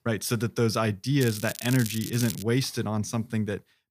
Right. So that those ideas, that energy isn't wasted on something that